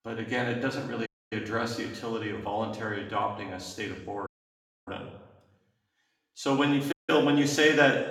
but again, it doesn't really address the utility of voluntarily adopting a state of boredom so when you feel when you say that